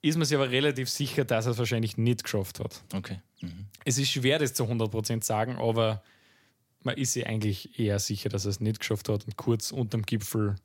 ist man sich aber relativ sicher, dass er es wahrscheinlich nicht geschafft hat. Okay. Mhm. Es ist schwer, das zu 100% sagen, aber man ist sich eigentlich eher sicher, dass er es nicht geschafft hat und kurz unterm Gipfel,